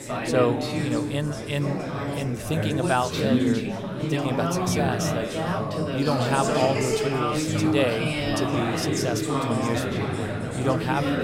So, you know, in in in thinking about failure and thinking about success, like you don't have all the tools today to be successful 20 years from now. You don't have